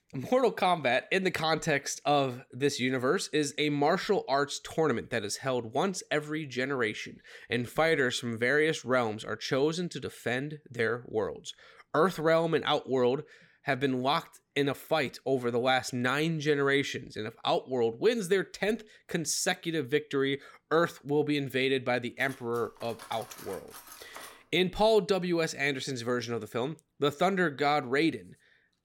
Mortal Kombat, in the context of this universe, is a martial arts tournament that is held once every generation, and fighters from various realms are chosen to defend their worlds. Earthrealm and Outworld have been locked. In a fight over the last nine generations, and if Outworld wins their tenth consecutive victory, Earth will be invaded by the Emperor of Outworld. In Paul W. S. Anderson's version of the film, the Thunder God Raiden